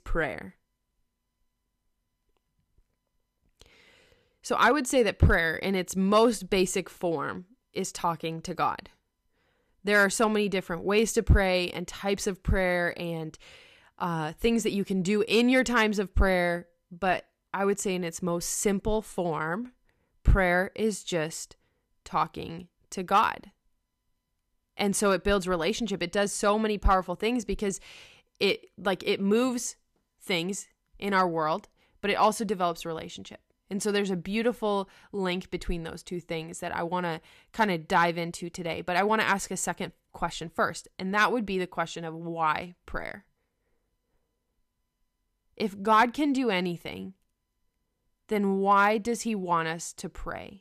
prayer? So I would say that prayer, in its most basic form, is talking to God. There are so many different ways to pray and types of prayer and uh, things that you can do in your times of prayer, but I would say, in its most simple form, prayer is just talking to God. And so it builds relationship. It does so many powerful things because it like it moves things in our world, but it also develops relationship. And so there's a beautiful link between those two things that I want to kind of dive into today, but I want to ask a second question first, and that would be the question of why prayer. If God can do anything, then why does he want us to pray?